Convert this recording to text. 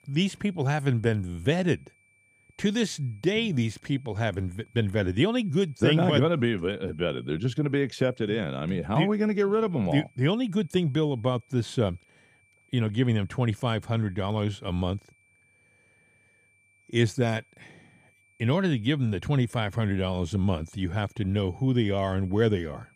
these people haven't been vetted to this day, these people haven't inv- been vetted. The only good thing. They're not going to be v- vetted. They're just going to be accepted in. I mean, how the, are we going to get rid of them the, all? The only good thing, Bill, about this, uh, you know, giving them $2,500 a month is that in order to give them the $2,500 a month, you have to know who they are and where they are.